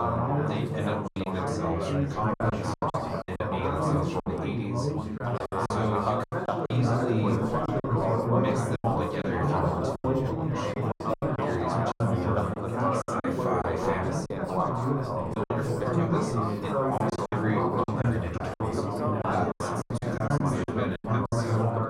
knowledgeable, highly paid professionals who are looking for low-stress ways to make a living and to preserve their retirement, to not have to dig into their savings but to continue to generate cash flow. I mean, I think that's why real estate is typically the opportunity that people talk about when they talk about cash flow and retirement and we're going to have an